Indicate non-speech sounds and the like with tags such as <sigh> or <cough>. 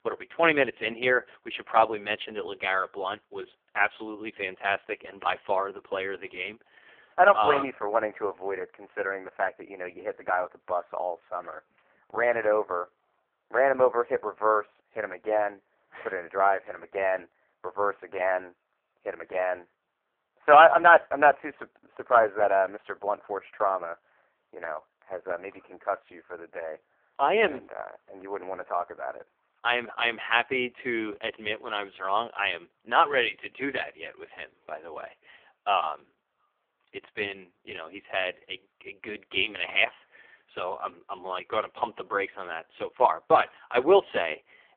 what are we, 20 minutes in here? We should probably mention that LeGarrett Blunt was absolutely fantastic and by far the player of the game. I don't blame um, you for wanting to avoid it, considering the fact that, you know, you hit the guy with a bus all summer, ran it over. Ran him over, hit reverse, hit him again, put it in a drive, <laughs> hit him again, reverse again, hit him again. So I, I'm not, I'm not too su- surprised that uh, Mr. Blunt Force Trauma, you know, has uh, maybe concussed you for the day. I am, and, uh, and you wouldn't want to talk about it. I'm, I'm happy to admit when I was wrong. I am not ready to do that yet with him. By the way, um, it's been, you know, he's had a a good game and a half. So, I'm, I'm like going to pump the brakes on that so far. But I will say,